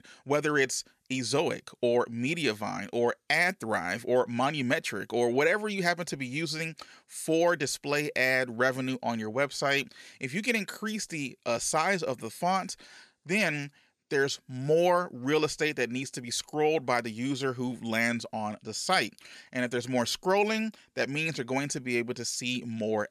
whether it's Ezoic or Mediavine or AdThrive or Monumetric or whatever you happen to be using for display ad revenue on your website, if you can increase the uh, size of the font, then... There's more real estate that needs to be scrolled by the user who lands on the site. And if there's more scrolling, that means you're going to be able to see more